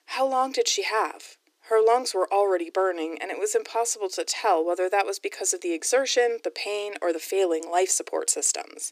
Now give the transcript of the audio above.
how long did she have her lungs were already burning and it was impossible to tell whether that was because of the exertion the pain or the failing life support systems